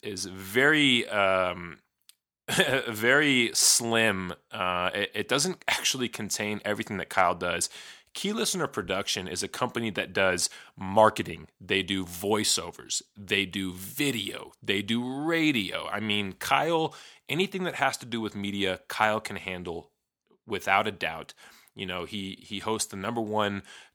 is very um, very slim. Uh, it, it doesn't actually contain everything that Kyle does. Key Listener Production is a company that does marketing. They do voiceovers. They do video. They do radio. I mean, Kyle, anything that has to do with media, Kyle can handle without a doubt. You know, he he hosts the number one